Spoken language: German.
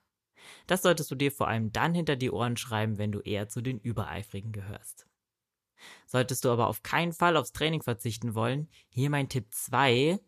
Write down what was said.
Das solltest du dir vor allem dann hinter die Ohren schreiben, wenn du eher zu den Übereifrigen gehörst. Solltest du aber auf keinen Fall aufs Training verzichten wollen, hier mein Tipp 2,